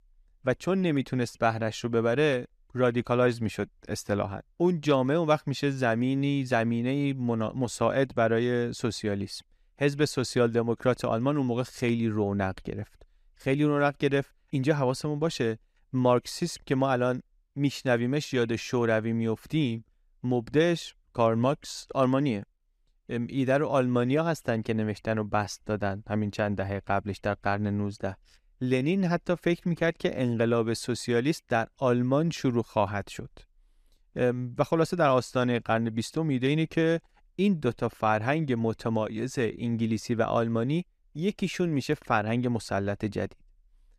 و چون نمیتونست بهرش رو ببره رادیکالایز میشد اصطلاحاً. اون جامعه اون وقت میشه زمینی زمینه منا... مساعد برای سوسیالیسم حزب سوسیال دموکرات آلمان اون موقع خیلی رونق گرفت خیلی رونق گرفت اینجا حواسمون ما باشه مارکسیسم که ما الان میشنویمش یاد شوروی میفتیم مبدش کارل مارکس آلمانیه ایدر و آلمانیا هستند که نوشتن و بست دادن همین چند دهه قبلش در قرن 19 لنین حتی فکر میکرد که انقلاب سوسیالیست در آلمان شروع خواهد شد و خلاصه در آستانه قرن بیستم میده اینه که این دو تا فرهنگ متمایز انگلیسی و آلمانی یکیشون میشه فرهنگ مسلط جدید